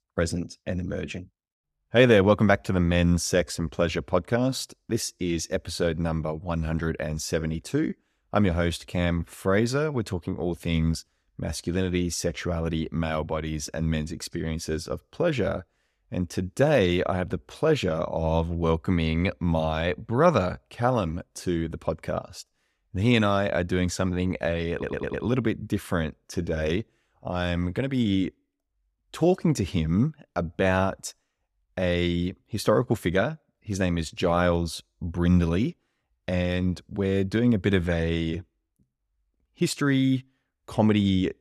present and emerging hey there welcome back to the men's sex and pleasure podcast this is episode number 172 i'm your host cam fraser we're talking all things Masculinity, sexuality, male bodies, and men's experiences of pleasure. And today I have the pleasure of welcoming my brother, Callum, to the podcast. He and I are doing something a little bit different today. I'm going to be talking to him about a historical figure. His name is Giles Brindley. And we're doing a bit of a history comedy